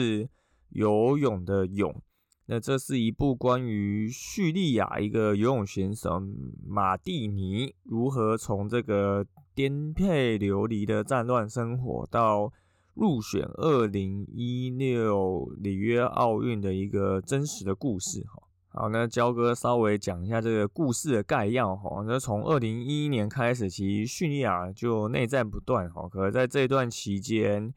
游泳的泳。那这是一部关于叙利亚一个游泳选手马蒂尼如何从这个颠沛流离的战乱生活到入选二零一六里约奥运的一个真实的故事。哈，好，那焦哥稍微讲一下这个故事的概要。哈，那从二零一一年开始，其实叙利亚就内战不断。哈，可是在这段期间